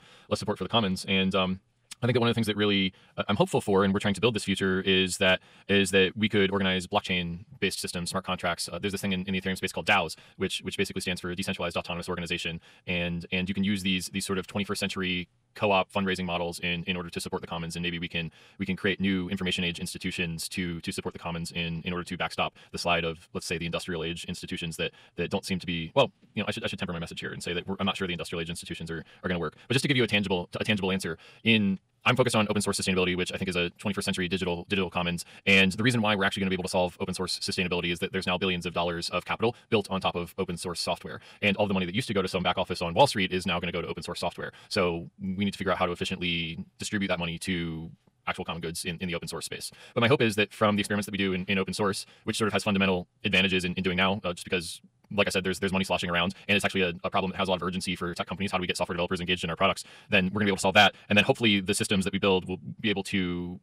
less support for the commons. And um, I think that one of the things that really I'm hopeful for, and we're trying to build this future, is that is that we could organize blockchain based systems smart contracts uh, there's this thing in, in the ethereum space called daos which, which basically stands for decentralized autonomous organization and and you can use these these sort of 21st century co-op fundraising models in in order to support the commons and maybe we can we can create new information age institutions to to support the commons in in order to backstop the slide of let's say the industrial age institutions that that don't seem to be well. You know, I should I should temper my message here and say that we're, I'm not sure the industrial age institutions are are going to work. But just to give you a tangible t- a tangible answer, in. I'm focused on open source sustainability which I think is a 21st century digital digital commons and the reason why we're actually going to be able to solve open source sustainability is that there's now billions of dollars of capital built on top of open source software and all of the money that used to go to some back office on Wall Street is now going to go to open source software so we need to figure out how to efficiently distribute that money to Actual common goods in in the open source space. But my hope is that from the experiments that we do in, in open source, which sort of has fundamental advantages in, in doing now, uh, just because, like I said, there's, there's money sloshing around and it's actually a, a problem that has a lot of urgency for tech companies. How do we get software developers engaged in our products? Then we're going to be able to solve that. And then hopefully the systems that we build will be able to.